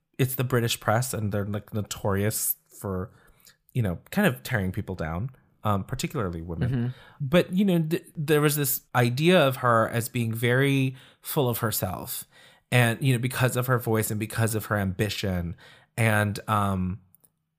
it's the british press and they're like notorious for you know kind of tearing people down um, particularly women, mm-hmm. but you know th- there was this idea of her as being very full of herself, and you know because of her voice and because of her ambition, and um,